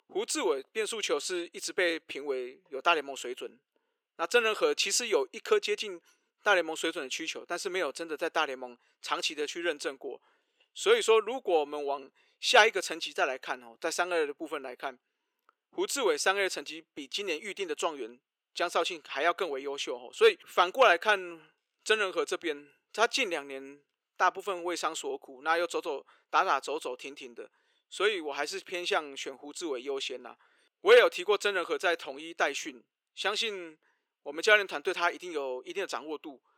胡志伟变速球是一直被评为有大联盟水准。那郑仁和其实有一颗接近大联盟水准的需求，但是没有真的在大联盟长期的去认证过。所以说，如果我们往下一个层级再来看哦，在三个月的部分来看，胡志伟三个的成绩比今年预定的状元。江绍庆还要更为优秀所以反过来看，真人和这边，他近两年大部分为伤所苦，那又走走打打，走走停停的，所以我还是偏向选胡志伟优先、啊、我也有提过真人和在统一代训，相信我们教练团队他一定有一定的掌握度